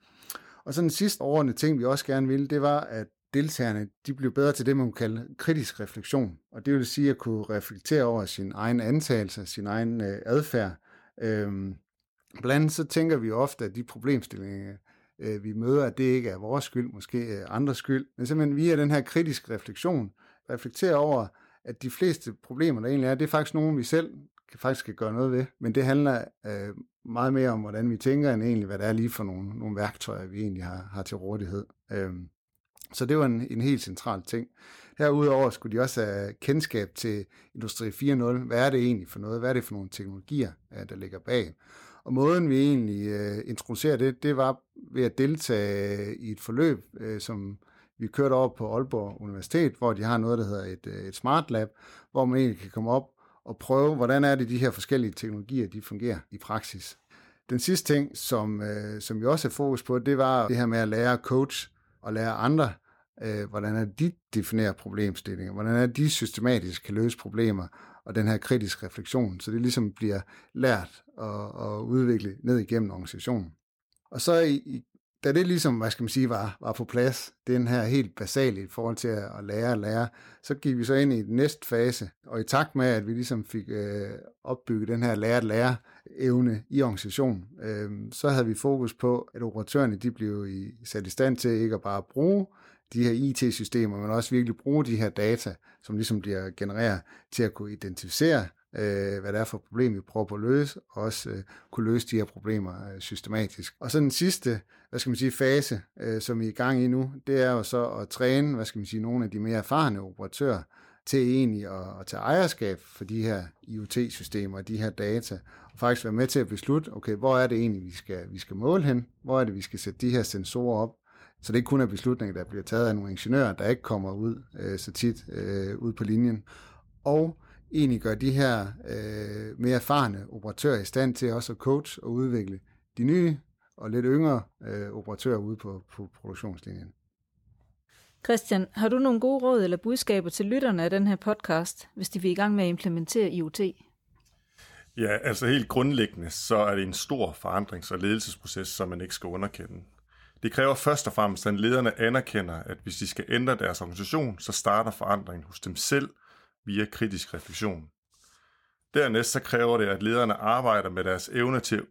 Og så den sidste ordentlige ting, vi også gerne ville, det var, at deltagerne, de bliver bedre til det, man kalder kritisk refleksion, og det vil sige at kunne reflektere over sin egen antagelse, sin egen adfærd. Blandt andet så tænker vi ofte, at de problemstillinger, vi møder, at det ikke er vores skyld, måske andres skyld, men simpelthen via den her kritisk refleksion, reflekterer over, at de fleste problemer, der egentlig er, det er faktisk nogen, vi selv faktisk kan gøre noget ved, men det handler meget mere om, hvordan vi tænker, end egentlig, hvad der er lige for nogle værktøjer, vi egentlig har til rådighed. Så det var en, en helt central ting. Herudover skulle de også have kendskab til Industri 4.0. Hvad er det egentlig for noget? Hvad er det for nogle teknologier, der ligger bag? Og måden vi egentlig introducerede det, det var ved at deltage i et forløb, som vi kørte over på Aalborg Universitet, hvor de har noget, der hedder et, et smart lab, hvor man egentlig kan komme op og prøve, hvordan er det, de her forskellige teknologier, de fungerer i praksis. Den sidste ting, som, som vi også har fokus på, det var det her med at lære coach og lære andre, hvordan er de definerer problemstillinger? Hvordan er de systematisk kan løse problemer? Og den her kritiske refleksion, så det ligesom bliver lært og, udviklet ned igennem organisationen. Og så i, da det ligesom, hvad skal man sige, var, var på plads, den her helt basale i forhold til at lære og lære, så gik vi så ind i den næste fase, og i takt med, at vi ligesom fik øh, opbygget den her lære lære evne i organisationen, øh, så havde vi fokus på, at operatørerne de blev sat i stand til ikke at bare bruge de her IT-systemer, men også virkelig bruge de her data, som ligesom bliver genereret, til at kunne identificere, hvad det er for et problem, vi prøver på at løse, og også kunne løse de her problemer systematisk. Og så den sidste, hvad skal man sige, fase, som vi er i gang i nu, det er jo så at træne, hvad skal man sige, nogle af de mere erfarne operatører til egentlig at tage ejerskab for de her IoT-systemer og de her data, og faktisk være med til at beslutte, okay, hvor er det egentlig, vi skal, vi skal måle hen, hvor er det, vi skal sætte de her sensorer op, så det er ikke kun en beslutning, der bliver taget af nogle ingeniører, der ikke kommer ud øh, så tit øh, ud på linjen. Og egentlig gør de her øh, mere erfarne operatører i stand til også at coach og udvikle de nye og lidt yngre øh, operatører ude på, på produktionslinjen. Christian, har du nogle gode råd eller budskaber til lytterne af den her podcast, hvis de vil i gang med at implementere IOT? Ja, altså helt grundlæggende, så er det en stor forandrings- og ledelsesproces, som man ikke skal underkende. Det kræver først og fremmest, at lederne anerkender, at hvis de skal ændre deres organisation, så starter forandringen hos dem selv via kritisk refleksion. Dernæst så kræver det, at lederne arbejder med deres evne til at